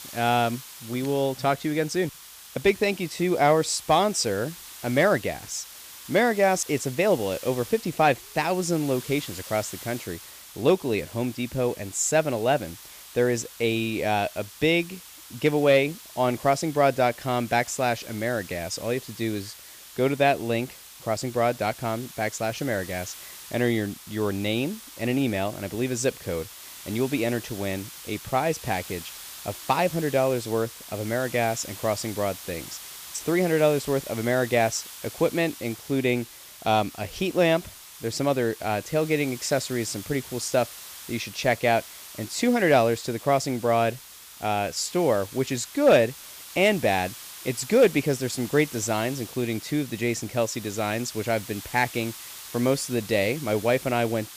Um, we will talk to you again soon. A big thank you to our sponsor, Amerigas. Amerigas it's available at over 55,000 locations across the country, locally at Home Depot and 7-Eleven. There is a, uh, a big giveaway on crossingbroad.com backslash Amerigas. All you have to do is go to that link crossingbroad.com backslash Amerigas, enter your, your name and an email, and I believe a zip code, and you will be entered to win a prize package of $500 worth of Amerigas and Crossing Broad things. It's $300 worth of Amerigas equipment, including um, a heat lamp. There's some other uh, tailgating accessories, some pretty cool stuff that you should check out, and $200 to the Crossing Broad uh, store, which is good and bad. It's good because there's some great designs, including two of the Jason Kelsey designs, which I've been packing for most of the day. My wife and I went